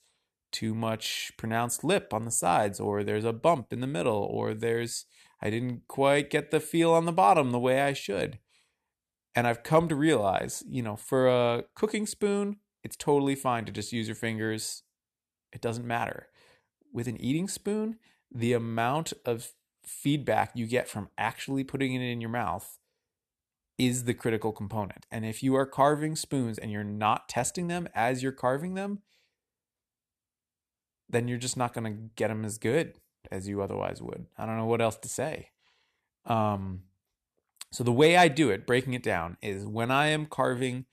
too much pronounced lip on the sides or there's a bump in the middle or there's I didn't quite get the feel on the bottom the way I should. And I've come to realize, you know, for a cooking spoon, it's totally fine to just use your fingers. It doesn't matter. With an eating spoon, the amount of feedback you get from actually putting it in your mouth is the critical component. And if you are carving spoons and you're not testing them as you're carving them, then you're just not going to get them as good as you otherwise would. I don't know what else to say. Um, so, the way I do it, breaking it down, is when I am carving